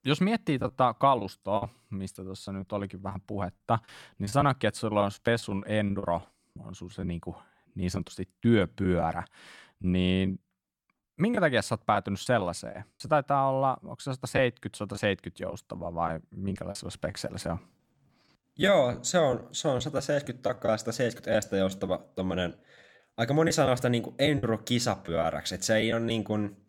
jos miettii tätä tuota kalustoa, mistä tuossa nyt olikin vähän puhetta, niin sanoikin, että sulla on spessun enduro, on su se niin, kuin, niin sanotusti työpyörä, niin minkä takia sä oot päätynyt sellaiseen? Se taitaa olla, onko se 170, 170 joustava vai minkälaisella spekseillä se on? Joo, se on, se on 170 takaa, 170 eestä joustava tommonen, Aika moni sanoo sitä niin enduro että se ei ole niin kuin